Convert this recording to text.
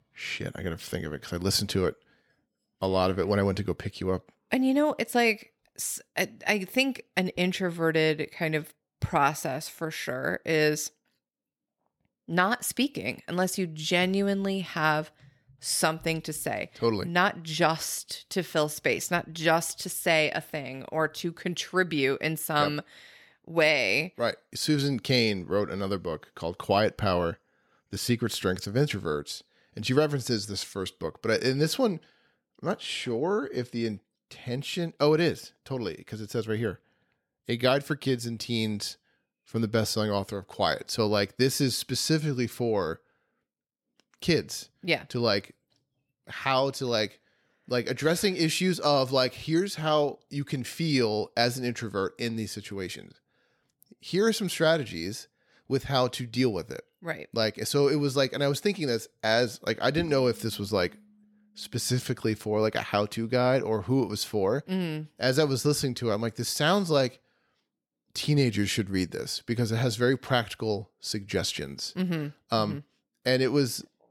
shit i gotta think of it because i listened to it a lot of it when i went to go pick you up and you know it's like i think an introverted kind of process for sure is not speaking unless you genuinely have something to say totally not just to fill space not just to say a thing or to contribute in some yep. Way. Right. Susan Kane wrote another book called Quiet Power, The Secret Strengths of Introverts. And she references this first book. But in this one, I'm not sure if the intention oh, it is totally. Because it says right here A guide for kids and teens from the best selling author of Quiet. So like this is specifically for kids. Yeah. To like how to like like addressing issues of like here's how you can feel as an introvert in these situations here are some strategies with how to deal with it right like so it was like and i was thinking this as like i didn't know if this was like specifically for like a how-to guide or who it was for mm-hmm. as i was listening to it i'm like this sounds like teenagers should read this because it has very practical suggestions mm-hmm. Um, mm-hmm. and it was